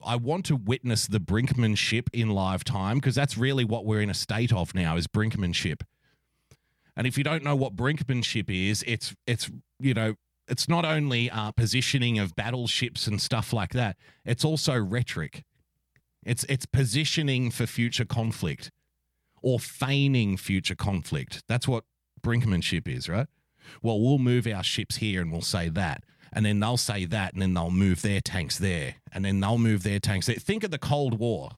I want to witness the brinkmanship in live time because that's really what we're in a state of now—is brinkmanship. And if you don't know what brinkmanship is, it's it's you know. It's not only our positioning of battleships and stuff like that. It's also rhetoric. It's it's positioning for future conflict or feigning future conflict. That's what brinkmanship is, right? Well, we'll move our ships here and we'll say that. And then they'll say that. And then they'll move their tanks there. And then they'll move their tanks there. Think of the Cold War.